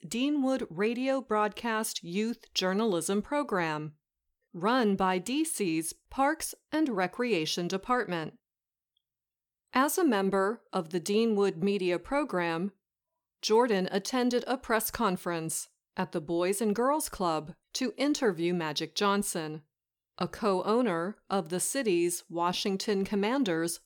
Deanwood Radio Broadcast Youth Journalism Program, run by DC's Parks and Recreation Department. As a member of the Deanwood Media Program, Jordan attended a press conference at the Boys and Girls Club to interview Magic Johnson, a co owner of the city's Washington Commanders